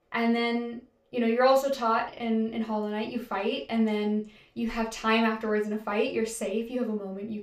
And then you know you're also taught in in hollow knight you fight and then you have time afterwards in a fight you're safe you have a moment you